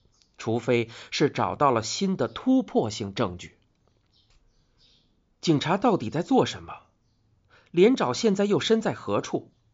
除非是找到了新的突破性证据，警察到底在做什么？连长现在又身在何处